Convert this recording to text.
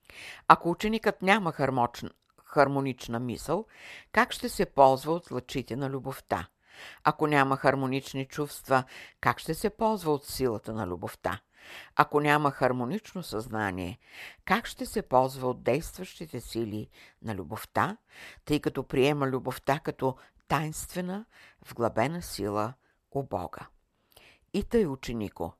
Ако ученикът няма хармочна, хармонична мисъл, как ще се ползва от лъчите на любовта? Ако няма хармонични чувства, как ще се ползва от силата на любовта? Ако няма хармонично съзнание, как ще се ползва от действащите сили на любовта, тъй като приема любовта като тайнствена, вглъбена сила у Бога? И тъй ученико,